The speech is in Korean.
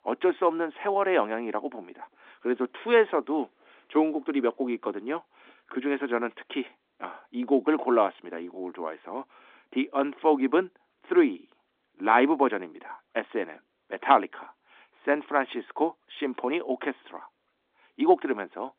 어쩔 수 없는 세월의 영향이라고 봅니다 그래서 2에서도 좋은 곡들이 몇 곡이 있거든요 그 중에서 저는 특히 이 곡을 골라왔습니다 이 곡을 좋아해서 The Unforgiven 3 라이브 버전입니다 SNM, 메탈리카, 샌프란시스코 심포니 오케스트라 이곡 들으면서